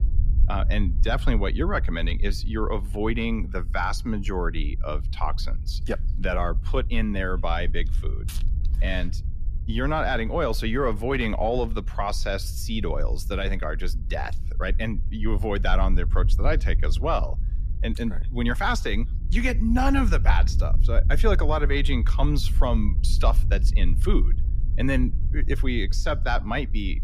and definitely what you're recommending is you're avoiding the vast majority of toxins yep. that are put in there by big food and you're not adding oil. So you're avoiding all of the processed seed oils that I think are just death, right? And you avoid that on the approach that I take as well. And, and right. when you're fasting, you get none of the bad stuff. So I feel like a lot of aging comes from stuff that's in food. And then if we accept that might be